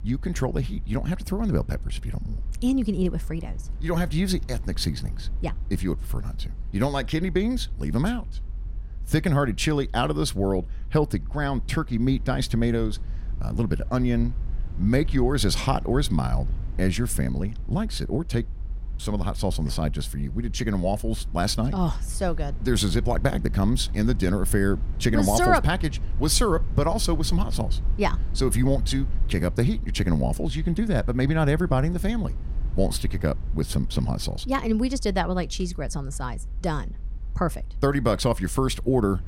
you control the heat. You don't have to throw in the bell peppers if you don't want. And you can eat it with Fritos. You don't have to use the ethnic seasonings. Yeah. If you would prefer not to. You don't like kidney beans? Leave them out. Thick and hearted chili out of this world, healthy ground turkey meat, diced tomatoes, a little bit of onion. Make yours as hot or as mild as your family likes it, or take. Some of the hot sauce on the side just for you. We did chicken and waffles last night. Oh, so good. There's a Ziploc bag that comes in the Dinner Affair chicken with and waffles syrup. package with syrup, but also with some hot sauce. Yeah. So if you want to kick up the heat in your chicken and waffles, you can do that. But maybe not everybody in the family wants to kick up with some, some hot sauce. Yeah. And we just did that with like cheese grits on the sides. Done. Perfect. 30 bucks off your first order